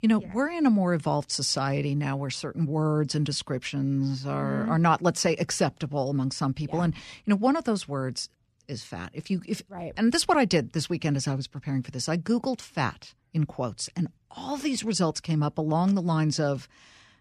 You know, yeah. we're in a more evolved society now where certain words and descriptions are, mm-hmm. are not, let's say, acceptable among some people. Yeah. And you know, one of those words is fat. If you if right. and this is what I did this weekend as I was preparing for this, I Googled fat in quotes, and all these results came up along the lines of